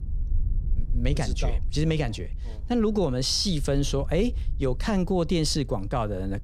？没感觉，其实没感觉、嗯。但如果我们细分说，哎，有看过电视广告的人的